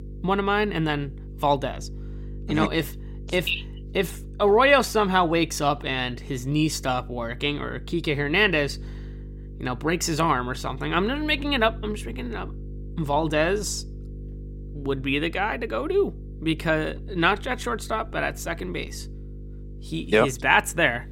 one of mine, and then Valdez. You know, if if if Arroyo somehow wakes up and his knees stop working, or Kike Hernandez, you know, breaks his arm or something, I'm not making it up, I'm just making it up. Valdez would be the guy to go to because not at Shortstop, but at second base. He yep. his bats there.